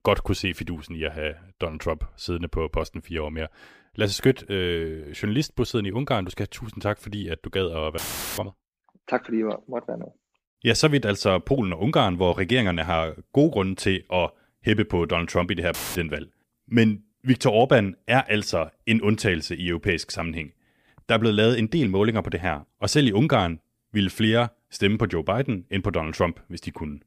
godt kunne se fidusen i at have Donald Trump siddende på posten fire år mere. Lasse Skødt, øh, journalist på siden i Ungarn, du skal have tusind tak, fordi at du gad at være programmet. Tak, fordi jeg måtte være med. Ja, så vidt altså Polen og Ungarn, hvor regeringerne har gode grunde til at hæppe på Donald Trump i det her præsidentvalg. Men Viktor Orbán er altså en undtagelse i europæisk sammenhæng. Der er blevet lavet en del målinger på det her, og selv i Ungarn ville flere stemme på Joe Biden end på Donald Trump, hvis de kunne.